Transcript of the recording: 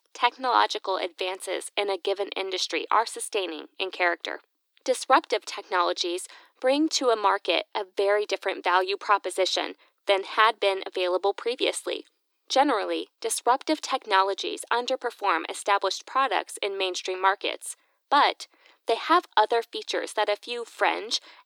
technological advances in a given industry are sustaining in character. Disruptive technologies bring to a market a very different value proposition than had been available previously. Generally, disruptive technologies underperform established products in mainstream markets, but they have other features that a few fringe